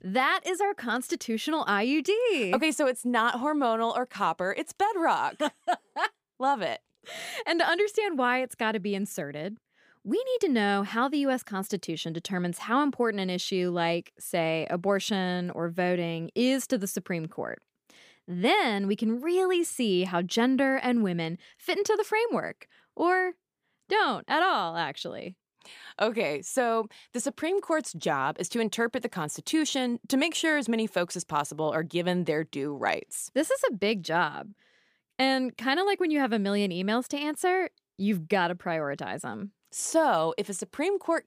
That is our constitutional IUD. Okay, so it's not hormonal or copper, it's bedrock. Love it. And to understand why it's got to be inserted, we need to know how the US Constitution determines how important an issue like, say, abortion or voting is to the Supreme Court. Then we can really see how gender and women fit into the framework or don't at all, actually. Okay, so the Supreme Court's job is to interpret the Constitution to make sure as many folks as possible are given their due rights. This is a big job. And kind of like when you have a million emails to answer, you've got to prioritize them. So if a Supreme Court